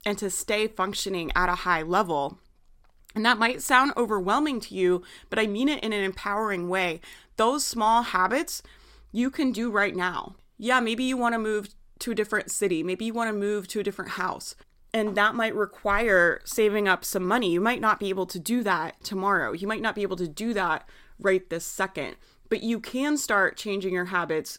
and to stay functioning at a high level and that might sound overwhelming to you but i mean it in an empowering way those small habits you can do right now yeah, maybe you want to move to a different city. Maybe you want to move to a different house. And that might require saving up some money. You might not be able to do that tomorrow. You might not be able to do that right this second. But you can start changing your habits